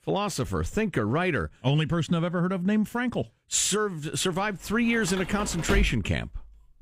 philosopher, thinker, writer. only person i've ever heard of named frankl served, survived three years in a concentration camp.